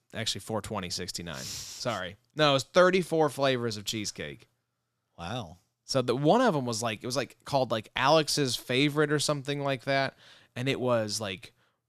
actually four twenty sixty nine. Sorry, no, it was thirty four flavors of cheesecake. Wow! So the one of them was like it was like called like Alex's favorite or something like that, and it was like